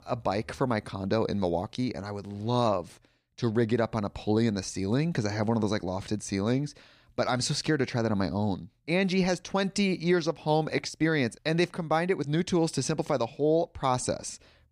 a bike for my condo in Milwaukee and I would love to rig it up on a pulley in the ceiling because I have one of those like lofted ceilings, but I'm so scared to try that on my own. Angie has 20 years of home experience and they've combined it with new tools to simplify the whole process.